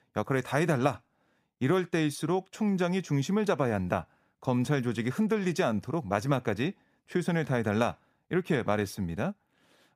역할을 다해달라. 이럴 때일수록 총장이 중심을 잡아야 한다. 검찰 조직이 흔들리지 않도록 마지막까지 최선을 다해달라. 이렇게 말했습니다.